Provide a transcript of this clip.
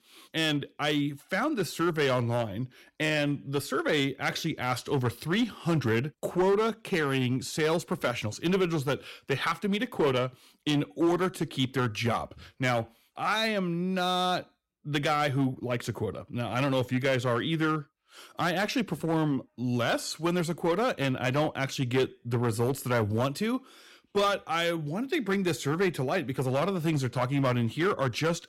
And I found this survey online, and the survey actually asked over 300 quota carrying sales professionals, individuals that they have to meet a quota in order to keep their job. Now, I am not the guy who likes a quota. Now, I don't know if you guys are either. I actually perform less when there's a quota, and I don't actually get the results that I want to. But I wanted to bring this survey to light because a lot of the things they're talking about in here are just